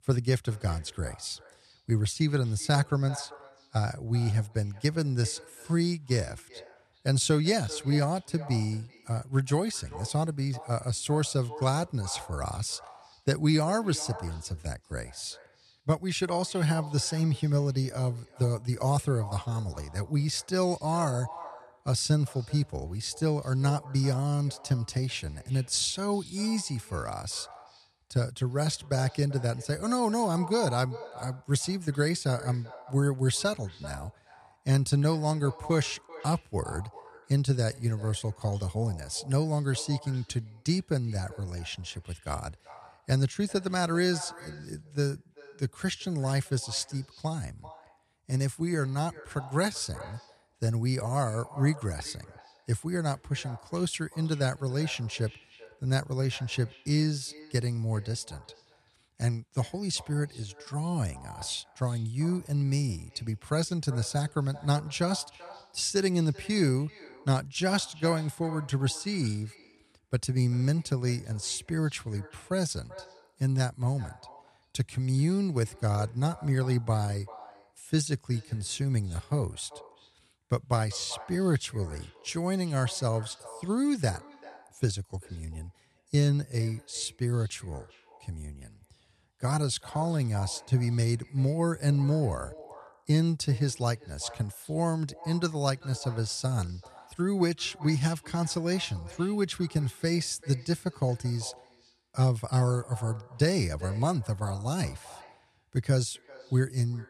for the gift of God's grace. We receive it in the sacraments. Uh, we have been given this free gift. And so, yes, we ought to be uh, rejoicing. This ought to be a, a source of gladness for us. That we are recipients of that grace, but we should also have the same humility of the, the author of the homily that we still are a sinful people. We still are not beyond temptation. And it's so easy for us to, to rest back into that and say, oh, no, no, I'm good. I'm, I've received the grace. I'm, we're, we're settled now. And to no longer push upward into that universal call to holiness, no longer seeking to deepen that relationship with God. And the truth of the matter is the the Christian life is a steep climb. And if we are not progressing, then we are regressing. If we are not pushing closer into that relationship, then that relationship is getting more distant. And the Holy Spirit is drawing us, drawing you and me to be present in the sacrament not just sitting in the pew, not just going forward to receive but to be mentally and spiritually present in that moment, to commune with God not merely by physically consuming the host, but by spiritually joining ourselves through that physical communion in a spiritual communion. God is calling us to be made more and more into his likeness, conformed into the likeness of his Son through which we have consolation through which we can face the difficulties of our, of our day of our month of our life because we're in